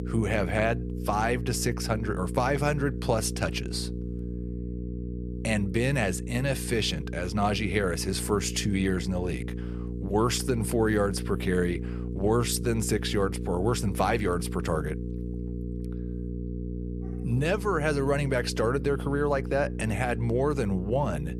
who have had five to six hundred or five hundred plus touches and been as inefficient as najee harris his first two years in the league worse than four yards per carry worse than six yards per or worse than five yards per target never has a running back started their career like that and had more than one